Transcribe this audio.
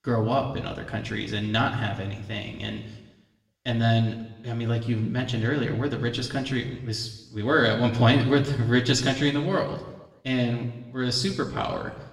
grow up in other countries and not have anything and and then I mean like you mentioned earlier we're the richest country at least we were at one point we're the richest country in the world and we're a superpower